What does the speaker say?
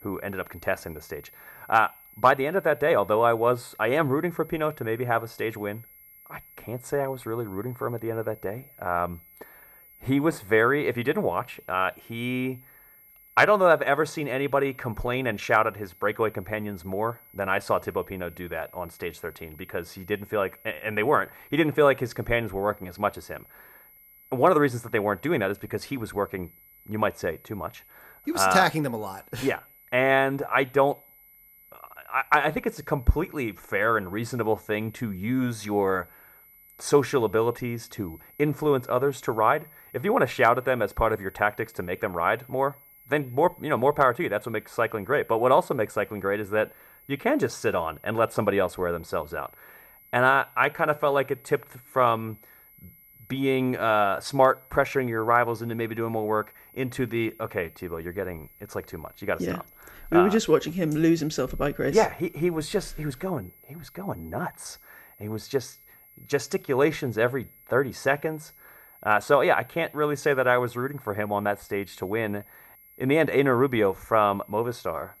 Who ended up contesting the stage. Uh, by the end of that day, although I was, I am rooting for Pino to maybe have a stage win, I can't say I was really rooting for him at the end of that day. Um, he was very, if you didn't watch, uh, he, I don't know that I've ever seen anybody complain and shout at his breakaway companions more than I saw Thibaut Pino do that on stage 13 because he didn't feel like, and they weren't, he didn't feel like his companions were working as much as him. One of the reasons that they weren't doing that is because he was working, you might say, too much. He was attacking uh, them a lot. Yeah. And I don't I, I think it's a completely fair and reasonable thing to use your social abilities to influence others to ride. If you want to shout at them as part of your tactics to make them ride more, then more you know, more power to you. That's what makes cycling great. But what also makes cycling great is that you can just sit on and let somebody else wear themselves out. And I I kind of felt like it tipped from being uh, smart, pressuring your rivals into maybe doing more work into the okay, Tebo, you're getting it's like too much. You got to yeah. stop. we were uh, just watching him lose himself a bike race. Yeah, he, he was just he was going he was going nuts. He was just gesticulations every thirty seconds. Uh, so yeah, I can't really say that I was rooting for him on that stage to win. In the end, Ana Rubio from Movistar uh,